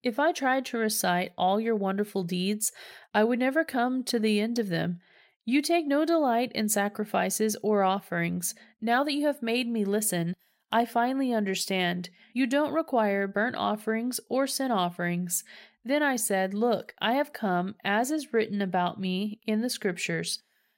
If I tried to recite all your wonderful deeds, I would never come to the end of them. You take no delight in sacrifices or offerings. Now that you have made me listen, I finally understand. You don't require burnt offerings or sin offerings. Then I said, Look, I have come as is written about me in the Scriptures.